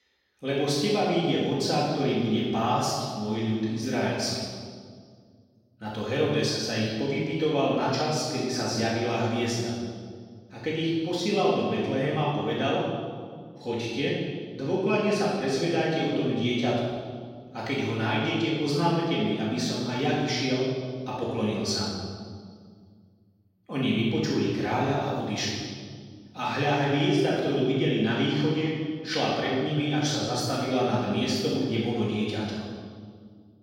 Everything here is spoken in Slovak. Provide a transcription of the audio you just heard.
lebo z teba vyjde vodca, ktorý bude pásť môj ľud izraelský. Na to Herodes sa ich povypitoval na čas, kedy sa zjavila hviezda. A keď ich posielal do Betlehema, povedal Choďte, dôkladne sa prezvedajte o tom dieťatku. A keď ho nájdete, oznámte mi, aby som aj ja išiel a poklonil sa mu. Oni vypočuli kráľa a odišli. A hľa hviezda, ktorú videli na východe, šla pred nimi až sa zastavila nad miestom, kde bolo dieťatko.